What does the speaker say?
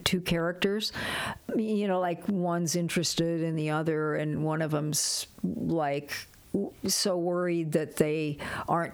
two characters. You know, like one's interested in the other, and one of them's like so worried that they aren't